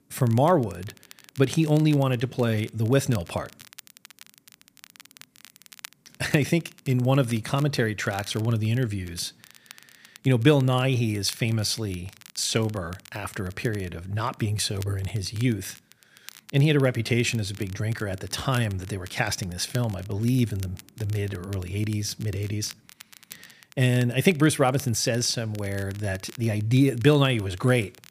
for marwood but he only wanted to play the withnail part i think in one of the commentary tracks or one of the interviews you know bill nye is famously sober after a period of not being sober in his youth and he had a reputation as a big drinker at the time that they were casting this film i believe in the, the mid or early 80s mid 80s and i think bruce robinson says somewhere that the idea bill nye was great